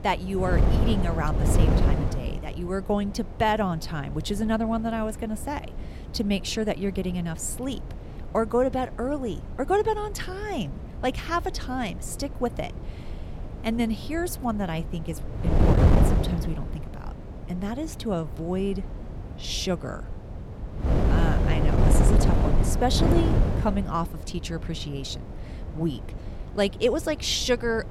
that you are eating around the same time of day, that you are going to bed on time, which is another one that I was going to say, to make sure that you're getting enough sleep, or go to bed early, or go to bed on time. Like have a time, stick with it. And then here's one that I think is important that sometimes we don't think about, and that is to avoid. Sugar. Uh, I know this is a tough one, especially coming off of teacher appreciation week. Like it was like sugar